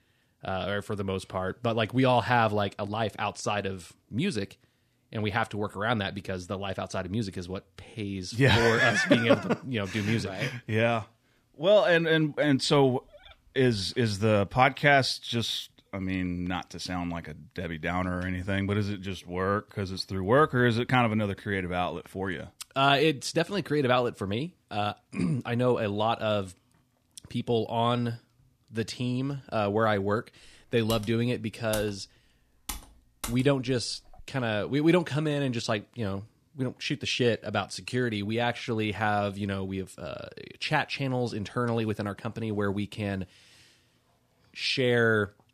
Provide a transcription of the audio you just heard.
uh or for the most part, but like we all have like a life outside of music, and we have to work around that because the life outside of music is what pays yeah. for us being able to you know do music. Right. Yeah. Well, and, and, and so is, is the podcast just, I mean, not to sound like a Debbie Downer or anything, but is it just work because it's through work or is it kind of another creative outlet for you? Uh, it's definitely a creative outlet for me. Uh, I know a lot of people on the team, uh, where I work, they love doing it because we don't just kind of, we, we don't come in and just like, you know, we don't shoot the shit about security. We actually have, you know, we have uh, chat channels internally within our company where we can share